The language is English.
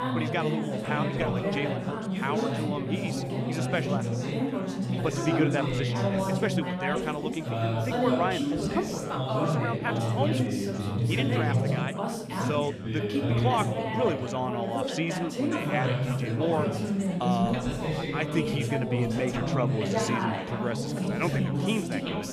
but he's got a little more power. He's got like Jalen Hurts power to him. He, he's he's a special athlete, but to be good at that position, you ha- especially what they're kind of looking for. And think of where Ryan poles come from. He was just around Patrick Mahomes for years. He didn't draft the guy, so the the clock really was on all off season when they added DJ Moore. Uh, I, I think he's going to be in major trouble as the season progresses because I don't think their team's that good.